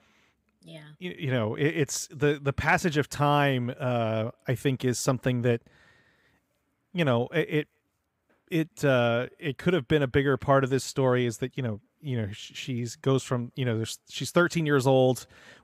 yeah, you, you know it, it's the the passage of time. Uh, I think is something that, you know, it it uh, it could have been a bigger part of this story. Is that you know you know she's goes from you know there's, she's thirteen years old